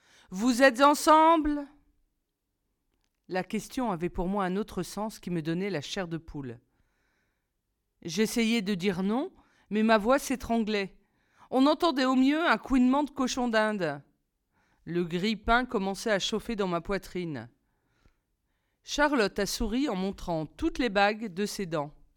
Vous êtes ensemble? La question avait pour moi un autre sens qui me donnait la chair de poule. J'essayais de dire non, mais ma voix s'étranglait. On entendait au mieux un couinement de cochon d'Inde. Le gris pain commençait à chauffer dans ma poitrine. Charlotte a souri en montrant toutes les bagues de ses dents.